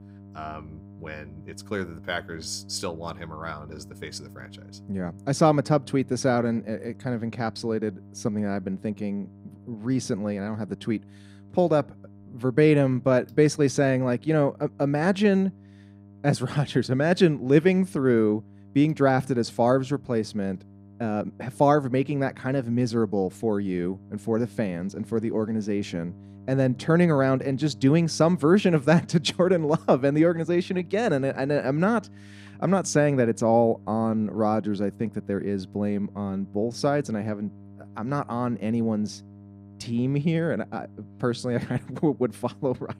um, when it's clear that the Packers still want him around as the face of the franchise yeah I saw him tweet this out and it kind of encapsulated something that I've been thinking recently and I don't have the tweet pulled up verbatim but basically saying like you know imagine as Rogers imagine living through, being drafted as Favre's replacement, um, Favre making that kind of miserable for you and for the fans and for the organization, and then turning around and just doing some version of that to Jordan Love and the organization again. And, and I'm not, I'm not saying that it's all on Rogers. I think that there is blame on both sides, and I haven't. I'm not on anyone's team here, and I personally, I kind of would follow